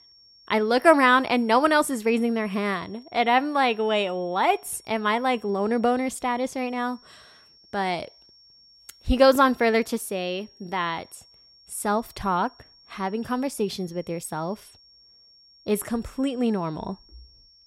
I look around and no one else is raising their hand. And I'm like, wait, what? Am I like loner boner status right now? But he goes on further to say that self talk, having conversations with yourself, is completely normal.